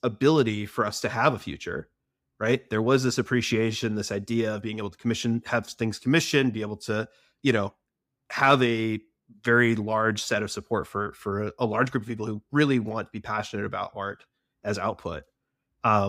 ability for us to have a future right there was this appreciation this idea of being able to commission have things commissioned be able to you know have a very large set of support for for a, a large group of people who really want to be passionate about art as output